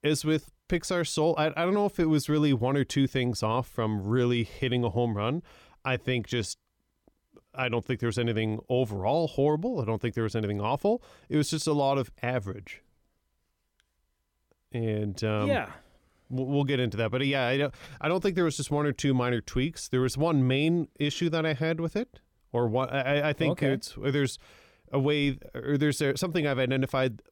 is with Pixar soul I, I don't know if it was really one or two things off from really hitting a home run I think just I don't think there was anything overall horrible. I don't think there was anything awful. It was just a lot of average. And um, yeah, we'll get into that. But uh, yeah, I don't. I don't think there was just one or two minor tweaks. There was one main issue that I had with it, or what I, I think okay. it's. Or there's a way, or there's a, something I've identified